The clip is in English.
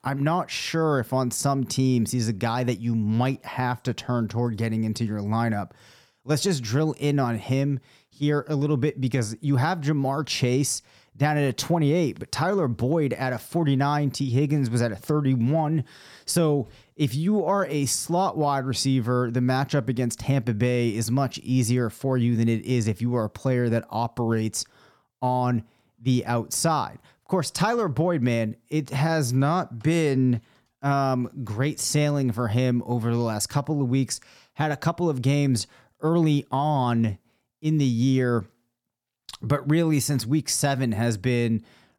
I'm not sure if on some teams he's a guy that you might have to turn toward getting into your lineup. Let's just drill in on him here a little bit because you have Jamar Chase down at a 28, but Tyler Boyd at a 49. T. Higgins was at a 31. So if you are a slot wide receiver, the matchup against Tampa Bay is much easier for you than it is if you are a player that operates on the outside. Of course, Tyler Boyd, man, it has not been um, great sailing for him over the last couple of weeks. Had a couple of games. Early on in the year, but really since week seven has been